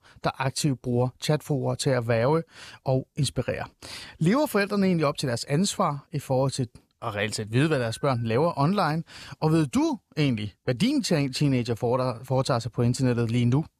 der aktivt bruger chatforer til at værve og inspirere. Lever forældrene egentlig op til deres ansvar i forhold til at vide, hvad deres børn laver online? Og ved du egentlig, hvad din teenager foretager sig på internettet lige nu,